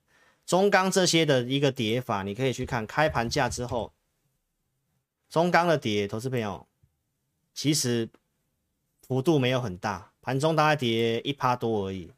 。中钢这些的一个叠法，你可以去看开盘价之后，中钢的叠，投资朋友，其实幅度没有很大，盘中大概跌一趴多而已